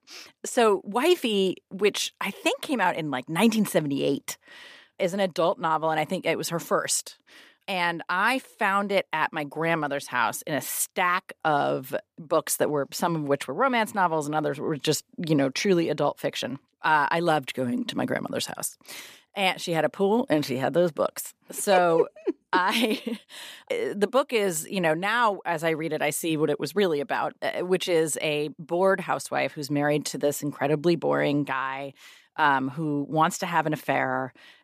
So, Wifey, which I think came out in like 1978, is an adult novel. And I think it was her first. And I found it at my grandmother's house in a stack of books that were some of which were romance novels and others were just, you know, truly adult fiction. Uh, I loved going to my grandmother's house. And she had a pool and she had those books. So I, the book is, you know, now as I read it, I see what it was really about, which is a bored housewife who's married to this incredibly boring guy um, who wants to have an affair